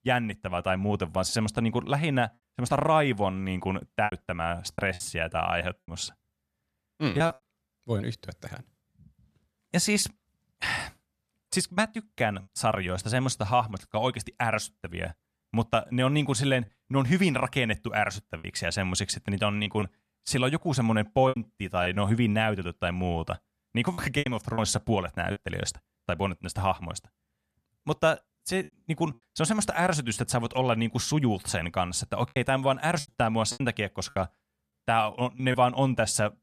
jännittävää tai muuten, vaan se semmoista niinku lähinnä Semmoista raivon niin kuin, täyttämää stressiä tämä aiheutti mm, Ja voin yhtyä tähän. Ja siis, siis mä tykkään sarjoista, semmoisista hahmoista, jotka on oikeasti ärsyttäviä. Mutta ne on, niin kuin silleen, ne on hyvin rakennettu ärsyttäviksi ja semmoisiksi, että niitä on niin kuin, on joku semmoinen pointti tai ne on hyvin näytetty tai muuta. Niin kuin vaikka Game of Thronesissa puolet näyttelijöistä tai puolet näistä hahmoista. Mutta se, niin kun, se on semmoista ärsytystä, että sä voit olla niin kuin, sen kanssa, että okei, tämä vaan ärsyttää mua sen takia, koska tää on, ne vaan on tässä